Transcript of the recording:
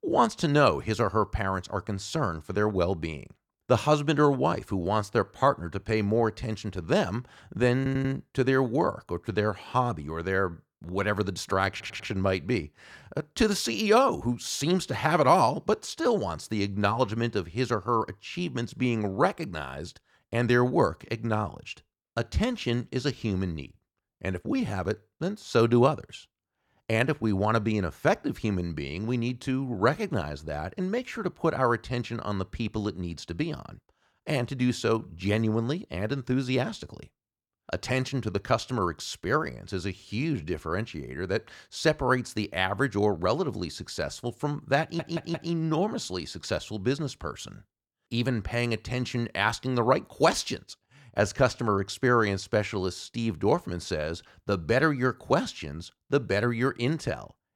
wants to know his or her parents are concerned for their well being. The husband or wife who wants their partner to pay more attention to them than to their work or to their hobby or their whatever the distraction might be. Uh, to the CEO who seems to have it all but still wants the acknowledgement of his or her achievements being recognized and their work acknowledged. Attention is a human need, and if we have it, then so do others. And if we want to be an effective human being, we need to recognize that and make sure to put our attention on the people it needs to be on and to do so genuinely and enthusiastically attention to the customer experience is a huge differentiator that separates the average or relatively successful from that enormously successful business person even paying attention asking the right questions as customer experience specialist steve dorfman says the better your questions the better your intel